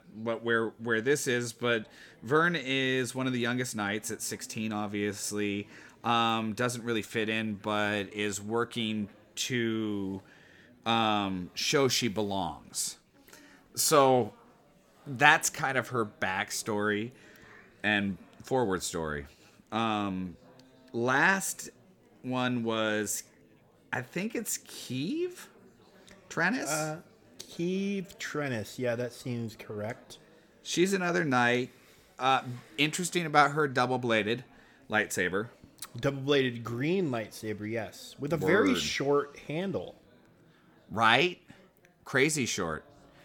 what, where, where this is, but Vern is one of the youngest knights at sixteen. Obviously, um, doesn't really fit in, but is working to um, show she belongs. So, that's kind of her backstory and forward story. Um, last one was, I think it's Keeve, Trennis. Uh- heave trennis yeah that seems correct she's another knight uh interesting about her double bladed lightsaber double bladed green lightsaber yes with a Word. very short handle right crazy short